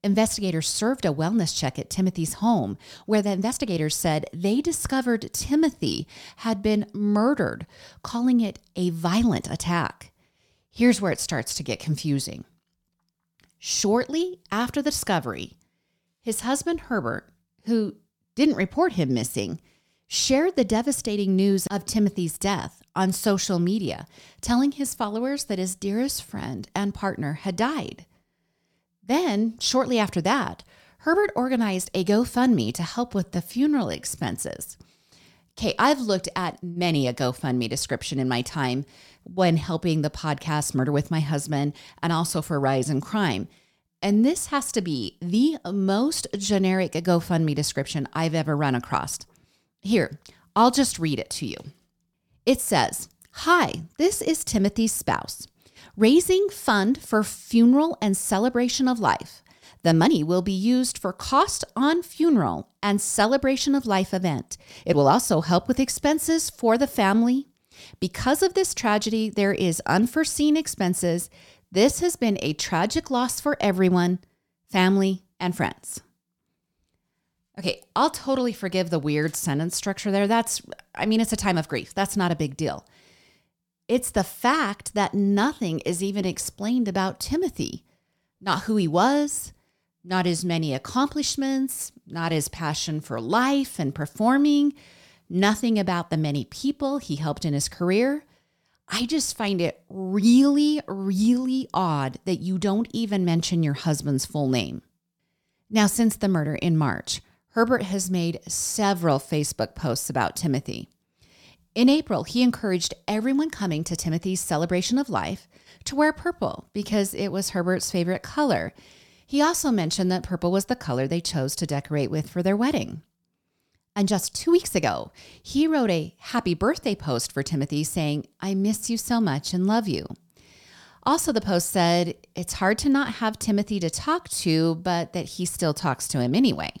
Investigators served a wellness check at Timothy's home, where the investigators said they discovered Timothy had been murdered, calling it a violent attack. Here's where it starts to get confusing. Shortly after the discovery, his husband, Herbert, who didn't report him missing, shared the devastating news of Timothy's death on social media, telling his followers that his dearest friend and partner had died. Then, shortly after that, Herbert organized a GoFundMe to help with the funeral expenses. Okay, I've looked at many a GoFundMe description in my time when helping the podcast murder with my husband and also for Rise in Crime. And this has to be the most generic a GoFundMe description I've ever run across. Here, I'll just read it to you. It says, "Hi, this is Timothy's spouse. Raising fund for funeral and celebration of life. The money will be used for cost on funeral and celebration of life event. It will also help with expenses for the family. Because of this tragedy, there is unforeseen expenses. This has been a tragic loss for everyone, family and friends." Okay, I'll totally forgive the weird sentence structure there. That's, I mean, it's a time of grief. That's not a big deal. It's the fact that nothing is even explained about Timothy not who he was, not his many accomplishments, not his passion for life and performing, nothing about the many people he helped in his career. I just find it really, really odd that you don't even mention your husband's full name. Now, since the murder in March, Herbert has made several Facebook posts about Timothy. In April, he encouraged everyone coming to Timothy's celebration of life to wear purple because it was Herbert's favorite color. He also mentioned that purple was the color they chose to decorate with for their wedding. And just two weeks ago, he wrote a happy birthday post for Timothy saying, I miss you so much and love you. Also, the post said, It's hard to not have Timothy to talk to, but that he still talks to him anyway.